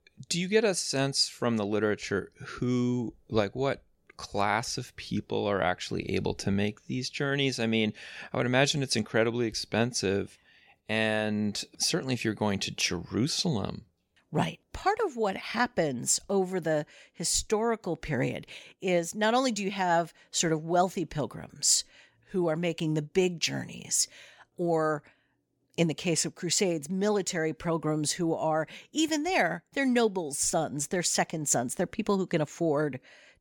do you get a sense from the literature who, like what class of people are actually able to make these journeys? I mean, I would imagine it's incredibly expensive. And certainly if you're going to Jerusalem. Right. Part of what happens over the historical period is not only do you have sort of wealthy pilgrims who are making the big journeys or in the case of crusades, military pilgrims who are even there, they're nobles' sons, they're second sons, they're people who can afford